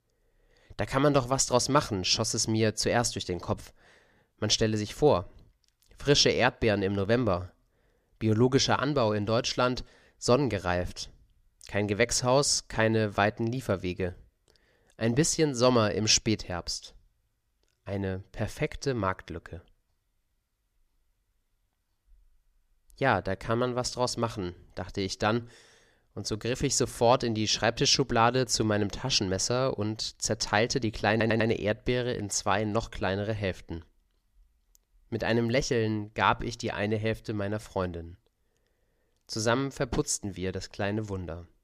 Da kann man doch was draus machen, schoss es mir zuerst durch den Kopf. Man stelle sich vor. Frische Erdbeeren im November. Biologischer Anbau in Deutschland, sonnengereift. Kein Gewächshaus, keine weiten Lieferwege. Ein bisschen Sommer im Spätherbst. Eine perfekte Marktlücke. Ja, da kann man was draus machen, dachte ich dann, und so griff ich sofort in die Schreibtischschublade zu meinem Taschenmesser und zerteilte die kleine Erdbeere in zwei noch kleinere Hälften. Mit einem Lächeln gab ich die eine Hälfte meiner Freundin. Zusammen verputzten wir das kleine Wunder.